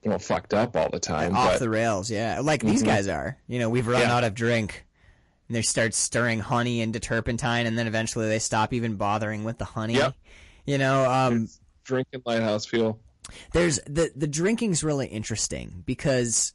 well fucked up all the time, like, but, off the rails. Yeah, like mm-hmm. these guys are. You know, we've run yeah. out of drink. And they start stirring honey into turpentine and then eventually they stop even bothering with the honey yep. you know um, drinking lighthouse feel. there's the, the drinking's really interesting because